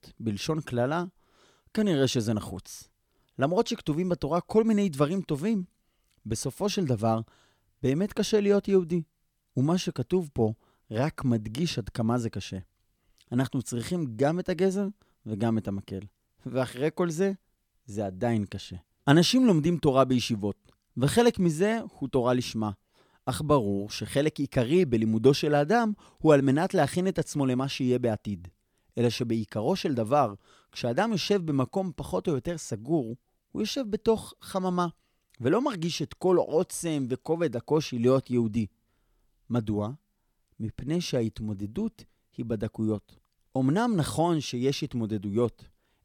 בלשון קללה, כנראה שזה נחוץ. למרות שכתובים בתורה כל מיני דברים טובים, בסופו של דבר, באמת קשה להיות יהודי. ומה שכתוב פה רק מדגיש עד כמה זה קשה. אנחנו צריכים גם את הגזר וגם את המקל. ואחרי כל זה, זה עדיין קשה. אנשים לומדים תורה בישיבות, וחלק מזה הוא תורה לשמה. אך ברור שחלק עיקרי בלימודו של האדם הוא על מנת להכין את עצמו למה שיהיה בעתיד. אלא שבעיקרו של דבר, כשאדם יושב במקום פחות או יותר סגור, הוא יושב בתוך חממה, ולא מרגיש את כל עוצם וכובד הקושי להיות יהודי. מדוע? מפני שההתמודדות היא בדקויות. אמנם נכון שיש התמודדויות,